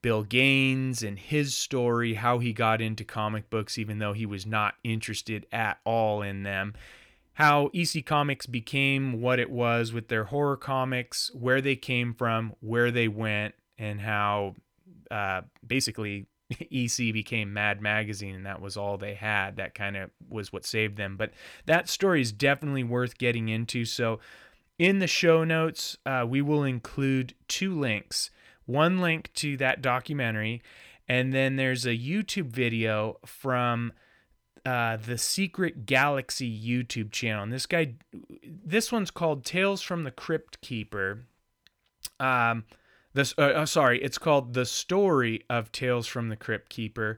Bill Gaines and his story, how he got into comic books, even though he was not interested at all in them. How EC Comics became what it was with their horror comics, where they came from, where they went, and how uh, basically EC became Mad Magazine and that was all they had. That kind of was what saved them. But that story is definitely worth getting into. So in the show notes, uh, we will include two links one link to that documentary, and then there's a YouTube video from. Uh, the Secret Galaxy YouTube channel. And this guy, this one's called Tales from the Crypt Keeper. Um, this, uh, oh, sorry, it's called the Story of Tales from the Crypt Keeper,